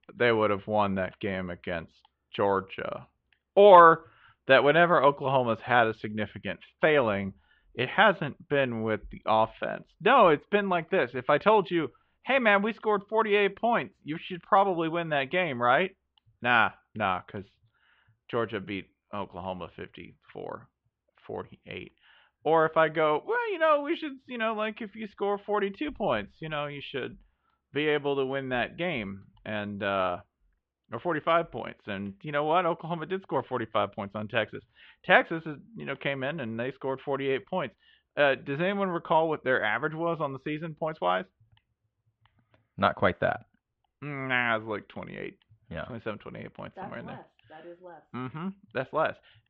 they would have won that game against Georgia. Or that whenever Oklahoma's had a significant failing, it hasn't been with the offense. No, it's been like this. If I told you hey man we scored 48 points you should probably win that game right nah nah because georgia beat oklahoma 54 48 or if i go well you know we should you know like if you score 42 points you know you should be able to win that game and uh, or 45 points and you know what oklahoma did score 45 points on texas texas is, you know came in and they scored 48 points uh, does anyone recall what their average was on the season points wise not quite that Nah, it was like 28 yeah. 27 28 points that's somewhere in there. that is less that is less